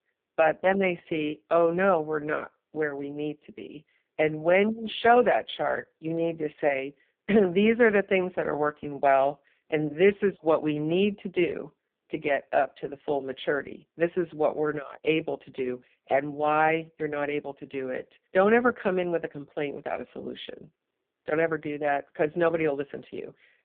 But then they see, oh, no, we're not where we need to be. And when you show that chart, you need to say, these are the things that are working well. And this is what we need to do to get up to the full maturity. This is what we're not able to do and why you're not able to do it. Don't ever come in with a complaint without a solution. Don't ever do that because nobody will listen to you.